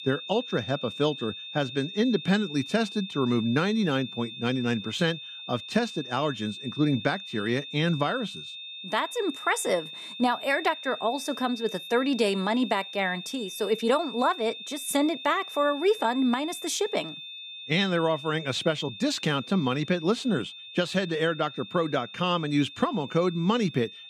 their ultra hepa filter has been independently tested to remove 99.99% of tested allergens including bacteria and viruses that's impressive now air doctor also comes with a 30-day money-back guarantee so if you don't love it just send it back for a refund minus the shipping and they're offering a special discount to Money Pit listeners. Just head to airdoctorpro.com and use promo code moneypit